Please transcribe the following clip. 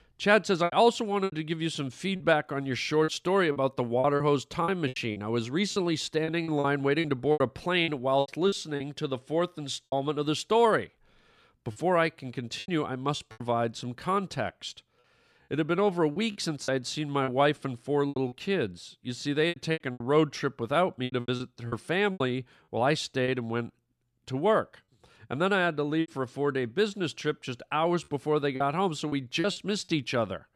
chad says i also wanted to give you some feedback on your short story about the water hose time machine i was recently standing in line waiting to board a plane whilst listening to the fourth installment of the story before i can continue i must provide some context. It had been over a week since I had seen my wife and four little kids. You see, they had taken a road trip without me to visit her family while I stayed and went to work. And then I had to leave for a four day business trip just hours before they got home, so we just missed each other.